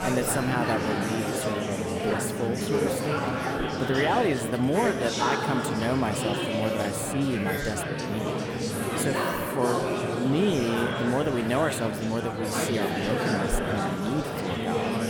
and that somehow that will lead to sort of a blissful sort of state but the reality is the more that i come to know myself the more that i see my desperate need so for me the more that we know ourselves the more that we see our brokenness and our need for god